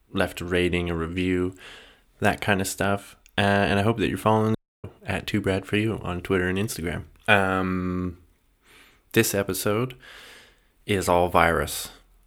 left a rating a review, that kind of stuff. Uh, and I hope that you're following the show at 2 Brad for You on Twitter and Instagram. Um, this episode is all virus,